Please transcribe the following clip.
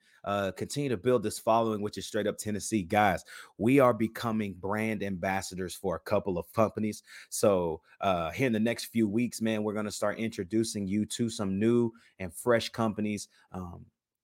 Uh, continue to build this following, which is straight up Tennessee. Guys, we are becoming brand ambassadors for a couple of companies. So, uh, here in the next few weeks, man, we're going to start introducing you to some new and fresh companies um,